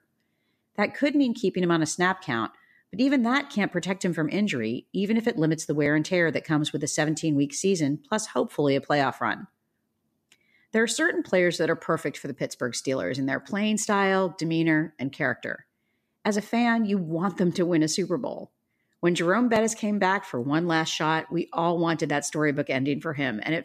That could mean keeping him on a snap count. But even that can't protect him from injury, even if it limits the wear and tear that comes with a 17 week season, plus hopefully a playoff run. There are certain players that are perfect for the Pittsburgh Steelers in their playing style, demeanor, and character. As a fan, you want them to win a Super Bowl. When Jerome Bettis came back for one last shot, we all wanted that storybook ending for him, and it